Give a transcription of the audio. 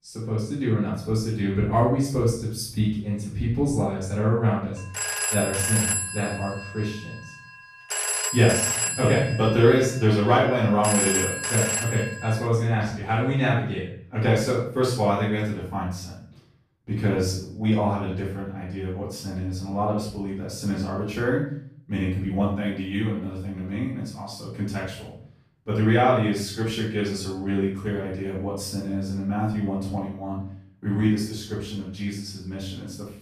supposed to do or not supposed to do, but are we supposed to speak into people's lives that are around us that are sinning, that are Christians? Yes. But, okay. But there is there's a right way and a wrong way to do it. Good. Okay. That's what I was gonna ask you. How do we navigate it? Okay, so first of all, I think we have to define sin because we all have a different idea of what sin is. And a lot of us believe that sin is arbitrary, meaning it can be one thing to you and another thing to me, and it's also contextual. But the reality is scripture gives us a really clear idea of what sin is. And in Matthew one twenty one, we read this description of Jesus' mission. It's the